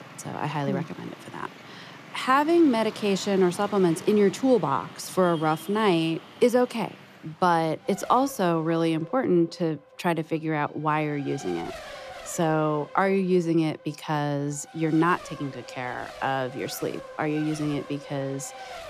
So I highly mm-hmm. recommend it for that. Having medication or supplements in your toolbox for a rough night is okay but it's also really important to try to figure out why you're using it so are you using it because you're not taking good care of your sleep are you using it because